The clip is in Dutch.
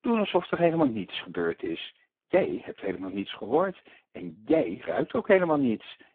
Doen alsof er helemaal niets gebeurd is. Jij hebt helemaal niets gehoord en jij ruikt ook helemaal niets.